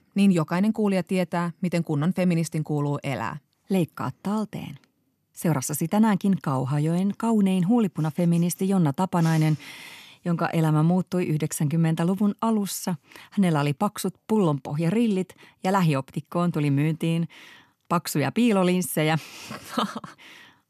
niin jokainen kuulija tietää, miten kunnon feministin kuuluu elää. Leikkaa talteen. Seurassasi tänäänkin Kauhajoen kaunein huulipuna feministi Jonna Tapanainen, jonka elämä muuttui 90-luvun alussa. Hänellä oli paksut pullonpohjarillit ja lähioptikkoon tuli myyntiin paksuja piilolinssejä.